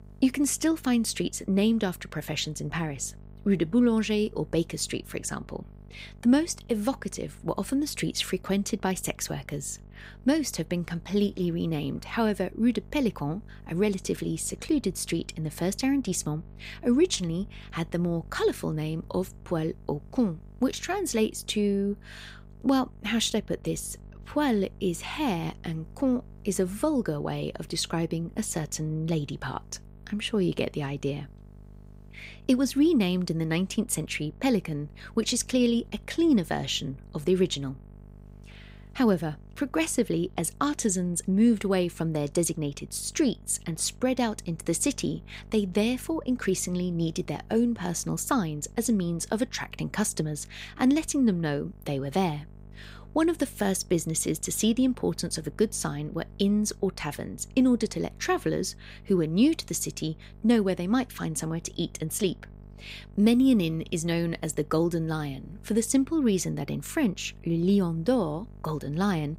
you can still find streets named after professions in paris rue de boulanger or baker street for example the most evocative were often the streets frequented by sex workers. Most have been completely renamed. However, rue de Pelican, a relatively secluded street in the first arrondissement, originally had the more colorful name of Poil au Con, which translates to, well, how should I put this? Poil is hair, and Con is a vulgar way of describing a certain lady part. I'm sure you get the idea. It was renamed in the nineteenth century Pelican, which is clearly a cleaner version of the original. However, progressively, as artisans moved away from their designated streets and spread out into the city, they therefore increasingly needed their own personal signs as a means of attracting customers and letting them know they were there one of the first businesses to see the importance of a good sign were inns or taverns in order to let travellers who were new to the city know where they might find somewhere to eat and sleep many an inn is known as the golden lion for the simple reason that in french le lion d'or golden lion